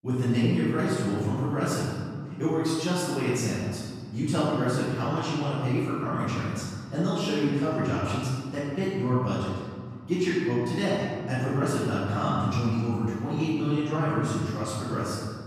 with the name your price tool from progressive it works just the way it sounds you tell Progressive how much you want to pay for car insurance, and they'll show you coverage options that fit your budget. Get your quote today at progressive.com to join the over 28 million drivers who trust Progressive.